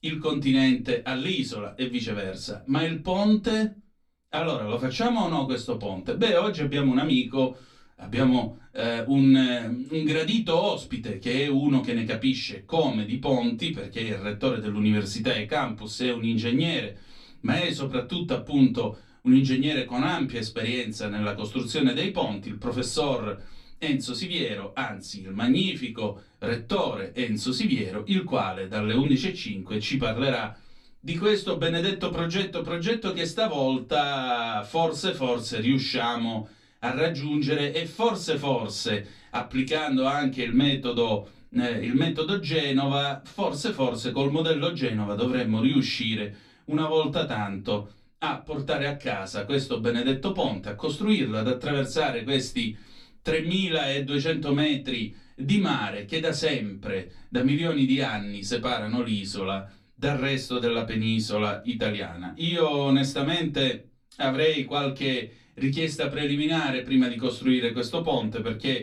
il continente all'isola e viceversa, ma il ponte allora lo facciamo o no questo ponte? Beh oggi abbiamo un amico abbiamo Uh, un, un gradito ospite che è uno che ne capisce come di ponti perché è il rettore dell'università e campus è un ingegnere ma è soprattutto appunto un ingegnere con ampia esperienza nella costruzione dei ponti il professor Enzo Siviero anzi il magnifico rettore Enzo Siviero il quale dalle 11.05 ci parlerà di questo benedetto progetto progetto che stavolta forse forse riusciamo a raggiungere e forse, forse applicando anche il metodo, eh, il metodo Genova, forse, forse col modello Genova dovremmo riuscire una volta tanto a portare a casa questo benedetto ponte, a costruirlo, ad attraversare questi 3.200 metri di mare che da sempre, da milioni di anni separano l'isola dal resto della penisola italiana. Io onestamente. Avrei qualche richiesta preliminare prima di costruire questo ponte, perché